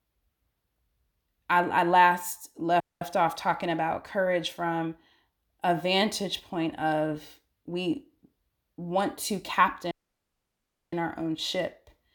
I last left off talking about courage from a vantage point of we want to captain our own ship